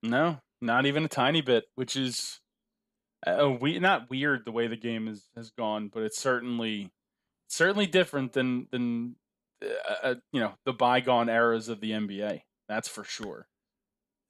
No, not even a tiny bit. Which is, we not weird the way the game is has gone, but it's certainly certainly different than than uh, uh, you know the bygone eras of the NBA. That's for sure.